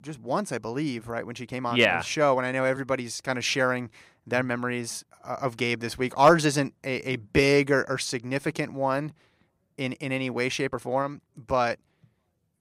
just once, I believe, right when she came on yeah. the show. And I know everybody's kind of sharing their memories uh, of Gabe this week. Ours isn't a, a big or, or significant one in in any way, shape, or form. But